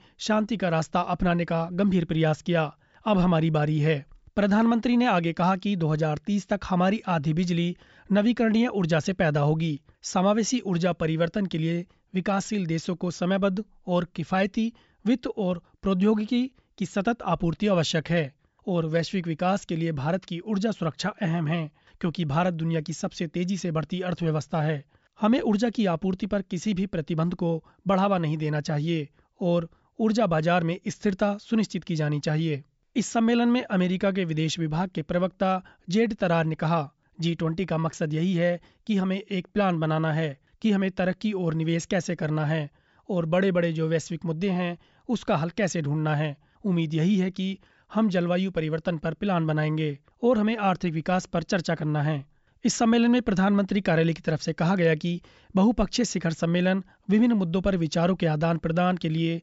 शांति का रास्ता अपनाने का गंभीर प्रयास किया अब हमारी बारी है प्रधानमंत्री ने आगे कहा कि 2030 तक हमारी आधी बिजली नवीकरणीय ऊर्जा से पैदा होगी समावेशी ऊर्जा परिवर्तन के लिए विकासशील देशों को समयबद्ध और किफायती वित्त और प्रौद्योगिकी की सतत आपूर्ति आवश्यक है और वैश्विक विकास के लिए भारत की ऊर्जा सुरक्षा अहम है क्योंकि भारत दुनिया की सबसे तेजी से बढ़ती अर्थव्यवस्था है हमें ऊर्जा की आपूर्ति पर किसी भी प्रतिबंध को बढ़ावा नहीं देना चाहिए और ऊर्जा बाजार में स्थिरता सुनिश्चित की जानी चाहिए इस सम्मेलन में अमेरिका के विदेश विभाग के प्रवक्ता जेड तरार ने कहा जी का मकसद यही है कि हमें एक प्लान बनाना है कि हमें तरक्की और निवेश कैसे करना है और बड़े बड़े जो वैश्विक मुद्दे हैं उसका हल कैसे ढूंढना है उम्मीद यही है कि हम जलवायु परिवर्तन पर प्लान बनाएंगे और हमें आर्थिक विकास पर चर्चा करना है इस सम्मेलन में प्रधानमंत्री कार्यालय की तरफ से कहा गया कि बहुपक्षीय शिखर सम्मेलन विभिन्न मुद्दों पर विचारों के आदान प्रदान के लिए